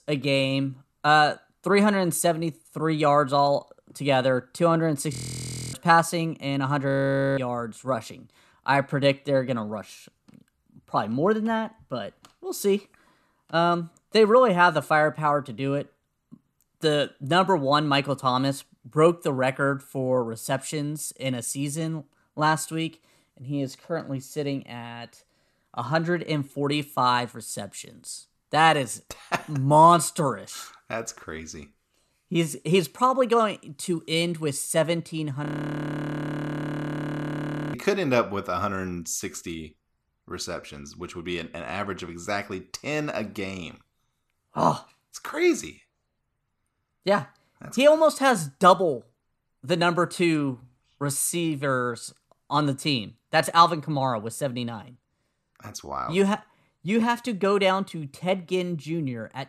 a game uh, 373 yards all together 265 yards passing and 108 yards rushing I predict they're gonna rush, probably more than that, but we'll see. Um, they really have the firepower to do it. The number one, Michael Thomas, broke the record for receptions in a season last week, and he is currently sitting at one hundred and forty-five receptions. That is monstrous. That's crazy. He's he's probably going to end with seventeen hundred could end up with 160 receptions, which would be an, an average of exactly 10 a game. Oh. It's crazy. Yeah. That's he wild. almost has double the number two receivers on the team. That's Alvin Kamara with 79. That's wild. You ha- you have to go down to Ted Ginn Jr. at